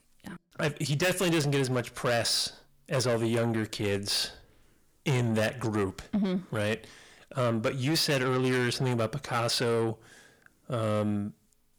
Yeah. I've, he definitely doesn't get as much press as all the younger kids in that group, mm-hmm. right? Um, but you said earlier something about Picasso, um,